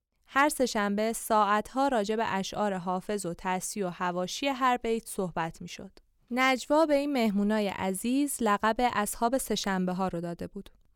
هر سه شنبه ساعتها راجع اشعار حافظ و تسی و هواشی هر بیت صحبت میشد. نجوا به این مهمونای عزیز لقب اصحاب سه شنبه رو داده بود.